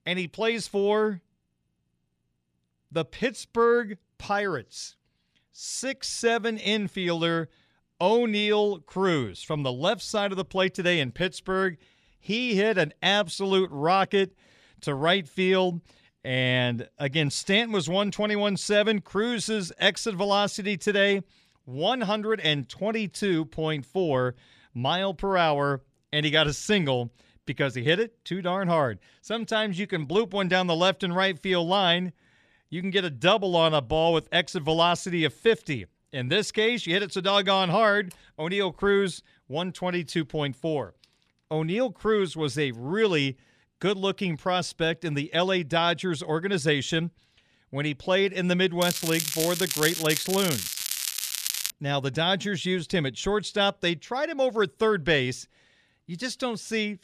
and he plays for the Pittsburgh Pirates. 6'7 infielder o'neal cruz from the left side of the plate today in pittsburgh he hit an absolute rocket to right field and again stanton was 1217 cruz's exit velocity today 122.4 mile per hour and he got a single because he hit it too darn hard sometimes you can bloop one down the left and right field line you can get a double on a ball with exit velocity of 50 in this case, you hit it so doggone hard. O'Neill Cruz, 122.4. O'Neill Cruz was a really good looking prospect in the LA Dodgers organization when he played in the Midwest League for the Great Lakes Loons. Now, the Dodgers used him at shortstop. They tried him over at third base. You just don't see